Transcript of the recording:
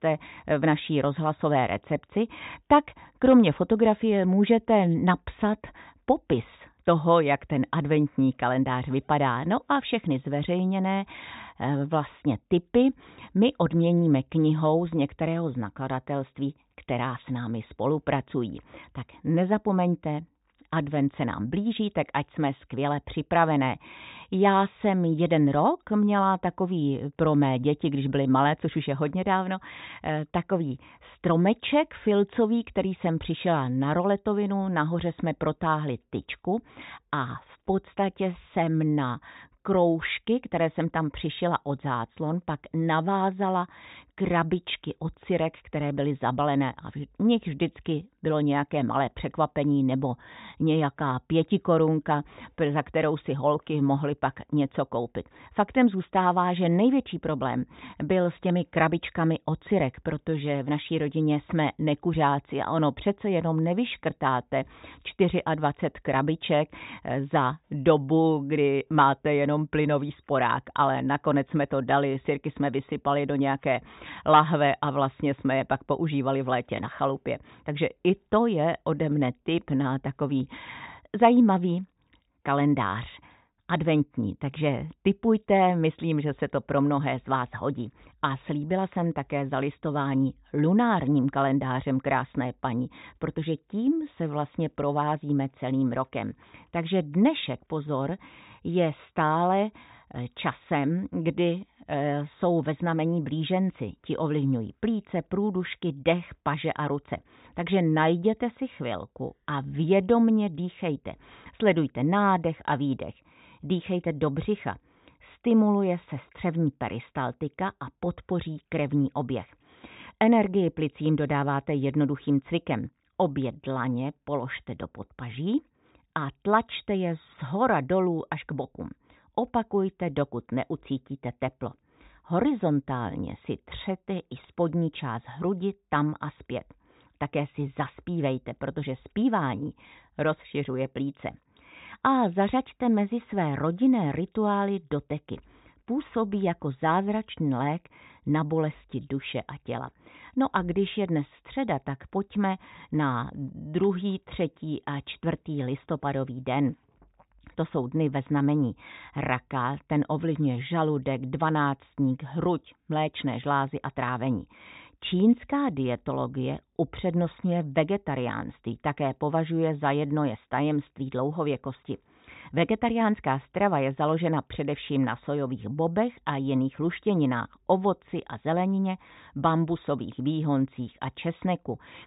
v naší rozhlasové recepci, tak kromě fotografie můžete napsat, popis toho, jak ten adventní kalendář vypadá. No a všechny zveřejněné vlastně typy my odměníme knihou z některého z nakladatelství, která s námi spolupracují. Tak nezapomeňte, Advent se nám blíží, tak ať jsme skvěle připravené. Já jsem jeden rok měla takový pro mé děti, když byly malé, což už je hodně dávno, takový stromeček filcový, který jsem přišla na roletovinu, nahoře jsme protáhli tyčku a v podstatě jsem na kroužky, které jsem tam přišila od záclon, pak navázala krabičky od syrek, které byly zabalené a v nich vždycky bylo nějaké malé překvapení nebo nějaká pětikorunka, za kterou si holky mohly pak něco koupit. Faktem zůstává, že největší problém byl s těmi krabičkami od syrek, protože v naší rodině jsme nekuřáci a ono přece jenom nevyškrtáte 24 krabiček za dobu, kdy máte jenom plynový sporák, ale nakonec jsme to dali, syrky jsme vysypali do nějaké lahve a vlastně jsme je pak používali v létě na chalupě. Takže i to je ode mne typ na takový zajímavý kalendář, adventní. Takže tipujte, myslím, že se to pro mnohé z vás hodí. A slíbila jsem také zalistování lunárním kalendářem, krásné paní, protože tím se vlastně provázíme celým rokem. Takže dnešek pozor, je stále časem, kdy jsou ve znamení blíženci. Ti ovlivňují plíce, průdušky, dech, paže a ruce. Takže najděte si chvilku a vědomně dýchejte. Sledujte nádech a výdech. Dýchejte do břicha. Stimuluje se střevní peristaltika a podpoří krevní oběh. Energii plicím dodáváte jednoduchým cvikem. Obě dlaně položte do podpaží a tlačte je zhora dolů až k bokům opakujte, dokud neucítíte teplo. Horizontálně si třete i spodní část hrudi tam a zpět. Také si zaspívejte, protože zpívání rozšiřuje plíce. A zařaďte mezi své rodinné rituály doteky. Působí jako zázračný lék na bolesti duše a těla. No a když je dnes středa, tak pojďme na druhý, třetí a čtvrtý listopadový den. To jsou dny ve znamení raka, ten ovlivňuje žaludek, dvanáctník, hruď, mléčné žlázy a trávení. Čínská dietologie upřednostňuje vegetariánství, také považuje za jedno je stajemství dlouhověkosti. Vegetariánská strava je založena především na sojových bobech a jiných luštěninách, ovoci a zelenině, bambusových výhoncích a česneku,